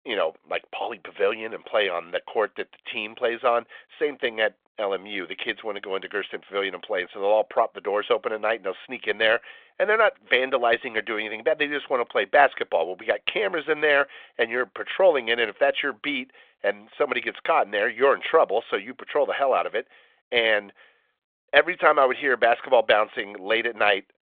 you know, like poly Pavilion and play on the court that the team plays on. Same thing at LMU. The kids want to go into Gerstin Pavilion and play, and so they'll all prop the doors open at night and they'll sneak in there. And they're not vandalizing or doing anything bad. They just want to play basketball. Well, we got cameras in there and you're patrolling in, and if that's your beat and somebody gets caught in there, you're in trouble, so you patrol the hell out of it. And every time I would hear basketball bouncing late at night,